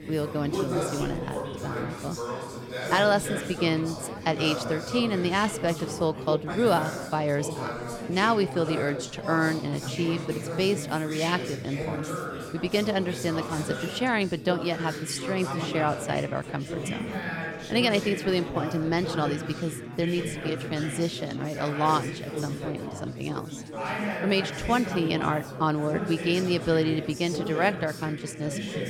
we will go into it. unless you want to add to that, michael. adolescence begins at age 13 and the aspect of soul called ruach fires up. Now we feel the urge to earn and achieve, but it's based on a reactive impulse. We begin to understand the concept of sharing, but don't yet have the strength to share outside of our comfort zone. And again, I think it's really important to mention all these because there needs to be a transition, right? A launch at some point into something else. From age 20 in art onward, we gain the ability to begin to direct our consciousness